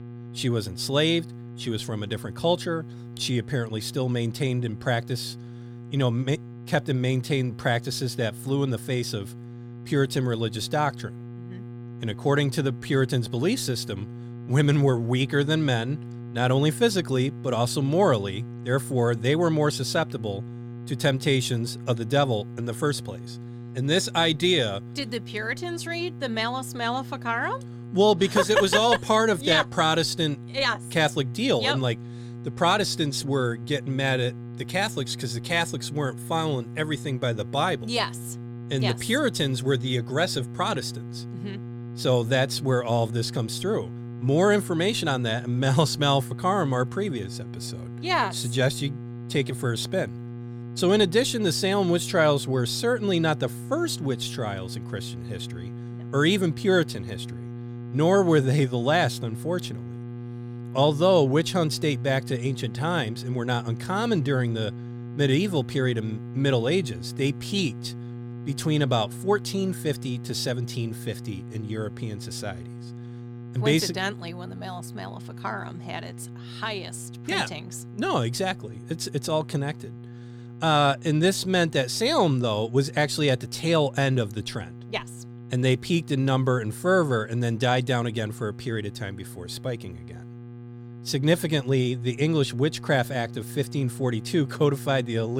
She was enslaved. She was from a different culture. She apparently still maintained and practiced, you know, ma- kept and maintained practices that flew in the face of Puritan religious doctrine. Mm-hmm. And according to the Puritans' belief system, women were weaker than men not only physically but also morally therefore they were more susceptible to temptations of the devil in the first place and this idea did the puritans read the malus maleficarum well because it was all part of that yeah. protestant yes. catholic deal yep. and like the protestants were getting mad at the catholics cuz the catholics weren't following everything by the bible yes and yes. the puritans were the aggressive protestants mm-hmm. so that's where all of this comes through more information on that, in Malus Smalfikarum, our previous episode. Yeah, suggest you take it for a spin. So, in addition, the Salem witch trials were certainly not the first witch trials in Christian history, no. or even Puritan history. Nor were they the last, unfortunately. Although witch hunts date back to ancient times and were not uncommon during the medieval period of Middle Ages, they peaked between about fourteen fifty to seventeen fifty in European societies. And and coincidentally, when the Malus Maleficarum had its highest printings. Yeah. No, exactly. It's, it's all connected. Uh, and this meant that Salem, though, was actually at the tail end of the trend. Yes. And they peaked in number and fervor and then died down again for a period of time before spiking again. Significantly, the English Witchcraft Act of 1542 codified the